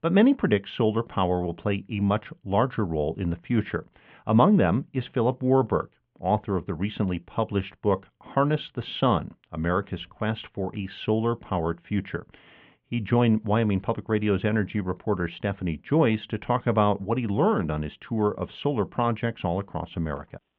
But many predict solar power will play a much larger role in the future. Among them is Philip Warburg, author of the recently published book Harness the Sun: America's Quest for a Solar-Powered Future he joined Wyoming Public Radio's energy reporter Stephanie Joyce to talk about what he learned on his tour of solar projects all across America.